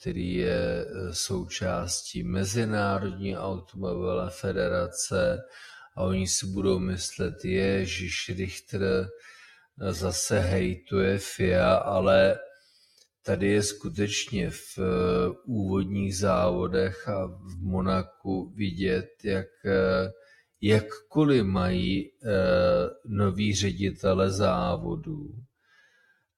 je součástí Mezinárodní automobilové federace, a oni si budou myslet, že Jiří Richter zase hejtuje FIA, ale tady je skutečně v úvodních závodech a v Monaku vidět, jak, jakkoliv mají nový ředitele závodů.